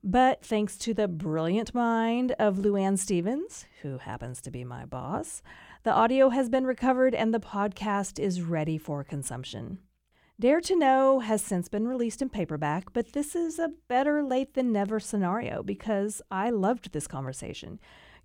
But thanks to the brilliant mind of Luann Stevens, who happens to be my boss, the audio has been recovered and the podcast is ready for consumption. Dare to Know has since been released in paperback, but this is a better late-than-never scenario because I loved this conversation.